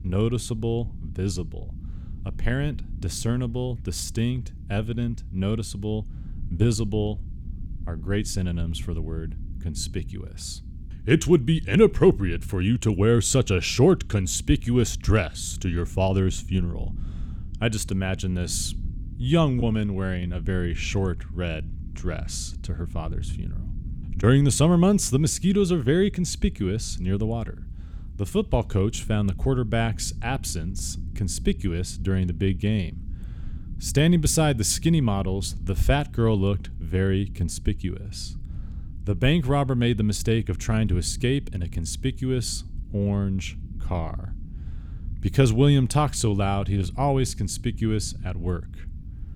noticeable visible apparent discernible distinct evident noticeable visible are great synonyms for the word conspicuous it would be inappropriate for you to wear such a short, conspicuous dress to your father's funeral. I just imagine this young woman wearing a very short red dress to her father's funeral. During the summer months, the mosquitoes are very conspicuous near the water. The football coach found the quarterback's absence conspicuous during the big game. Standing beside the skinny models, the fat girl looked very conspicuous. The bank robber made the mistake of trying to escape in a conspicuous orange car. Because William talked so loud, he was always conspicuous at work.